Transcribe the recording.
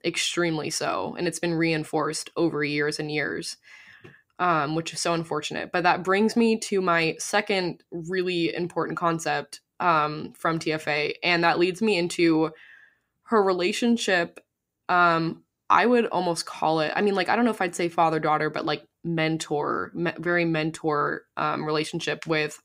extremely so and it's been reinforced over years and years um, which is so unfortunate but that brings me to my second really important concept um, from tfa and that leads me into her relationship um, I would almost call it, I mean, like, I don't know if I'd say father daughter, but like mentor, me- very mentor um, relationship with